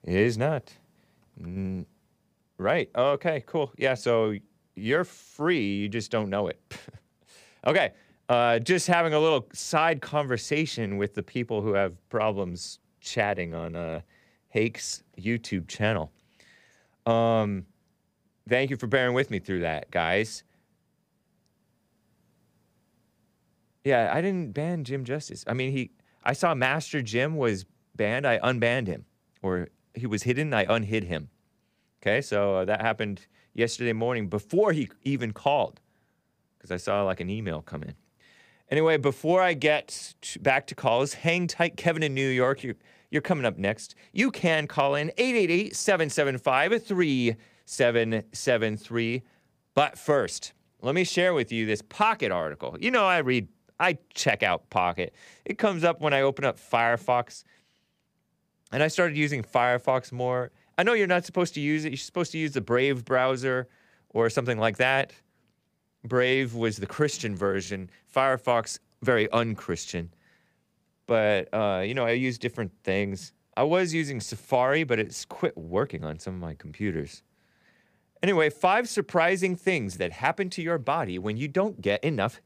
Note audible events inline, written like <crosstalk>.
It is not. Mm. Right, okay, cool. Yeah, so you're free you just don't know it <laughs> okay uh, just having a little side conversation with the people who have problems chatting on uh, hake's youtube channel um thank you for bearing with me through that guys yeah i didn't ban jim justice i mean he i saw master jim was banned i unbanned him or he was hidden i unhid him okay so that happened Yesterday morning, before he even called, because I saw like an email come in. Anyway, before I get to back to calls, hang tight, Kevin in New York, you're, you're coming up next. You can call in 888 775 3773. But first, let me share with you this Pocket article. You know, I read, I check out Pocket. It comes up when I open up Firefox, and I started using Firefox more. I know you're not supposed to use it. You're supposed to use the Brave browser or something like that. Brave was the Christian version, Firefox, very unchristian. But, uh, you know, I use different things. I was using Safari, but it's quit working on some of my computers. Anyway, five surprising things that happen to your body when you don't get enough